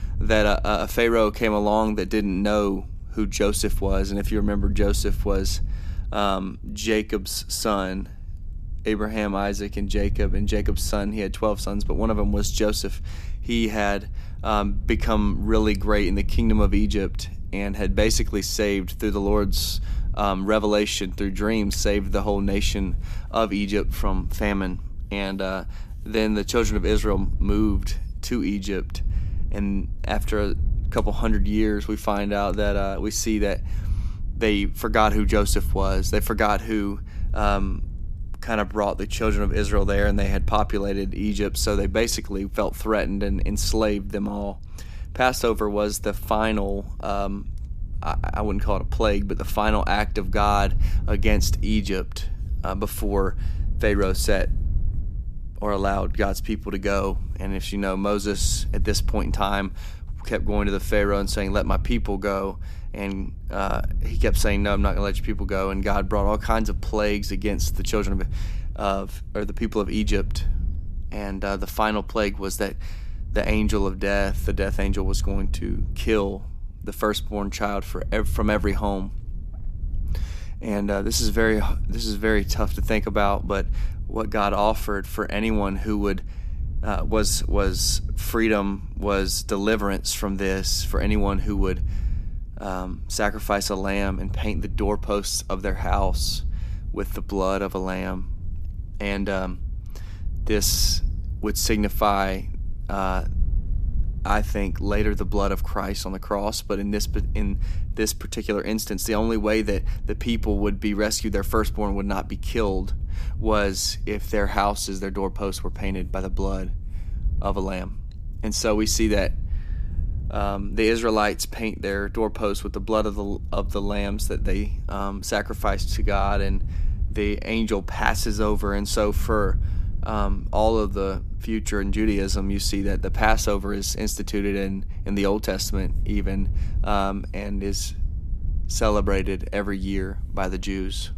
that a, a pharaoh came along that didn't know who Joseph was. And if you remember, Joseph was um, Jacob's son, Abraham, Isaac, and Jacob. And Jacob's son, he had 12 sons, but one of them was Joseph. He had um, become really great in the kingdom of Egypt and had basically saved through the Lord's um, revelation, through dreams, saved the whole nation of Egypt from famine. And uh, then the children of Israel moved to Egypt. And after a couple hundred years we find out that uh, we see that they forgot who joseph was they forgot who um, kind of brought the children of israel there and they had populated egypt so they basically felt threatened and enslaved them all passover was the final um, I-, I wouldn't call it a plague but the final act of god against egypt uh, before pharaoh set or allowed god's people to go and if you know moses at this point in time Kept going to the Pharaoh and saying, "Let my people go," and uh, he kept saying, "No, I'm not going to let your people go." And God brought all kinds of plagues against the children of of or the people of Egypt, and uh, the final plague was that the angel of death, the death angel, was going to kill the firstborn child for ev- from every home. And uh, this is very this is very tough to think about, but what God offered for anyone who would. Uh, was was freedom was deliverance from this for anyone who would um, sacrifice a lamb and paint the doorposts of their house with the blood of a lamb. And um, this would signify uh, I think later the blood of Christ on the cross. but in this in this particular instance, the only way that the people would be rescued their firstborn would not be killed. Was if their houses, their doorposts were painted by the blood of a lamb, and so we see that um, the Israelites paint their doorposts with the blood of the of the lambs that they um, sacrificed to God, and the angel passes over. And so for um, all of the future in Judaism, you see that the Passover is instituted in in the Old Testament even, um, and is celebrated every year by the Jews.